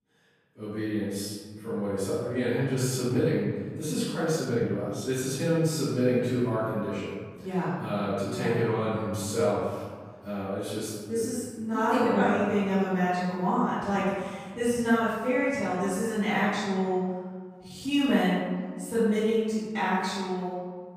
Obedience from what he suffered. Again, him just submitting. This is Christ submitting to us. This is him submitting to our condition. Yeah. Uh, to yeah. take it on himself. Uh it's just This it's, is not a waving of, of a magic wand. Like this is not a fairy tale. This is an actual human submitting to actual